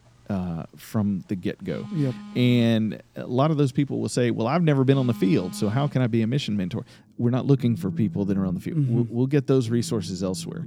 uh, from the get go. Yep. And a lot of those people will say, Well, I've never been on the field, so how can I be a mission mentor? We're not looking for people that are on the field. Mm-hmm. We'll, we'll get those resources elsewhere.